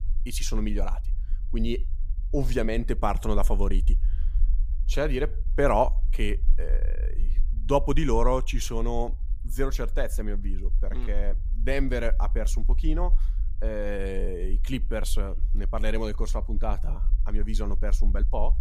e si sono migliorati. Quindi ovviamente partono da favoriti. C'è da dire però che eh, dopo di loro ci sono zero certezze a mio avviso, perché mm. Denver ha perso un pochino, eh, i Clippers, ne parleremo nel corso della puntata, a mio avviso hanno perso un bel